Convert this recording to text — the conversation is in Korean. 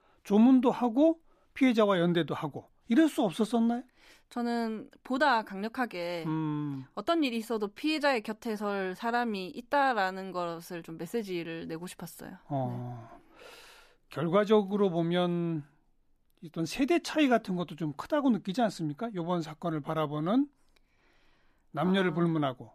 조문도 하고 피해자와 연대도 하고 이럴 수 없었었나요? 저는 보다 강력하게 음. 어떤 일이 있어도 피해자의 곁에 설 사람이 있다라는 것을 좀 메시지를 내고 싶었어요. 어. 네. 결과적으로 보면 어떤 세대 차이 같은 것도 좀 크다고 느끼지 않습니까? 요번 사건을 바라보는 남녀를 아. 불문하고.